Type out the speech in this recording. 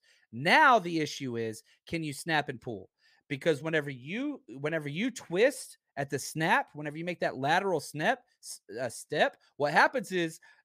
Now the issue is, can you snap and pull? Because whenever you whenever you twist at the snap whenever you make that lateral snap uh, step what happens is